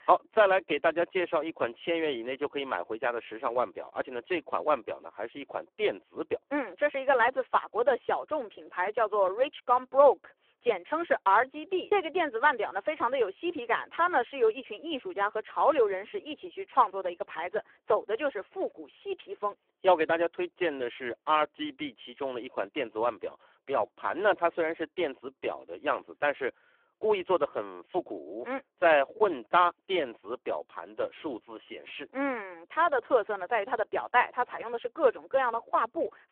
好，再来给大家介绍一款千元以内就可以买回家的时尚腕表，而且呢，这款腕表呢还是一款电子表。嗯，这是一个来自法国的小众品牌，叫做 Rich Gone Broke，简称是 RGB。这个电子腕表呢非常的有嬉皮感，它呢是由一群艺术家和潮流人士一起去创作的。的一个牌子，走的就是复古西皮风。要给大家推荐的是 R G B 其中的一款电子腕表，表盘呢，它虽然是电子表的样子，但是故意做的很复古。嗯，在混搭电子表盘的数字显示。嗯。它的特色呢，在于它的表带，它采用的是各种各样的画布